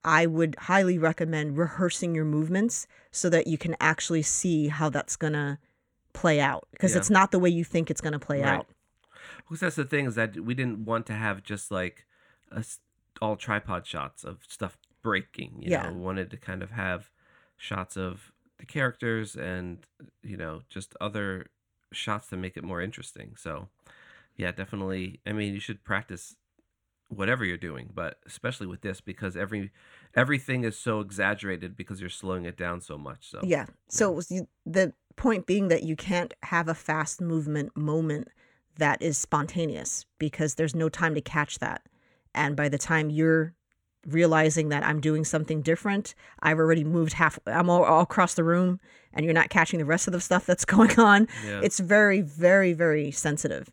I would highly recommend rehearsing your movements so that you can actually see how that's gonna play out because yeah. it's not the way you think it's gonna play right. out. Because well, that's the thing is that we didn't want to have just like a, all tripod shots of stuff breaking. You yeah, know? We wanted to kind of have shots of the characters and you know just other shots to make it more interesting. So yeah, definitely. I mean, you should practice. Whatever you're doing, but especially with this, because every everything is so exaggerated because you're slowing it down so much. So yeah. So yeah. It was, you, the point being that you can't have a fast movement moment that is spontaneous because there's no time to catch that. And by the time you're realizing that I'm doing something different, I've already moved half. I'm all, all across the room, and you're not catching the rest of the stuff that's going on. Yeah. It's very, very, very sensitive.